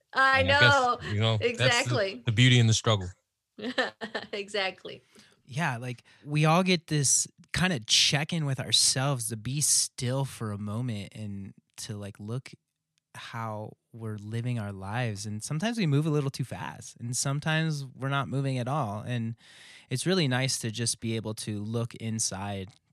I, know. I guess, you know. Exactly. The, the beauty and the struggle. exactly. Yeah. Like we all get this kind of check in with ourselves to be still for a moment and to like look how we're living our lives. And sometimes we move a little too fast and sometimes we're not moving at all. And it's really nice to just be able to look inside.